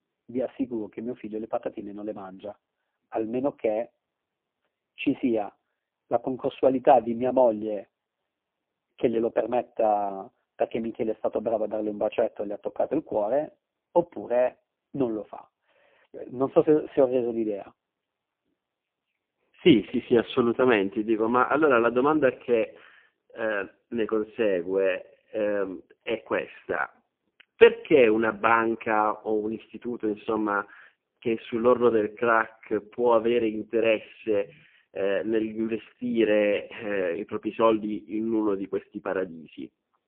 vi assicuro che mio figlio le patatine non le mangia, almeno che ci sia la concorsualità di mia moglie che glielo permetta perché Michele è stato bravo a darle un bacetto e le ha toccato il cuore, oppure. Non lo fa. Non so se, se ho reso l'idea. Sì, sì, sì, assolutamente. Dico. Ma allora la domanda che eh, ne consegue eh, è questa: perché una banca o un istituto, insomma, che è sull'orlo del crack può avere interesse eh, nell'investire eh, i propri soldi in uno di questi paradisi?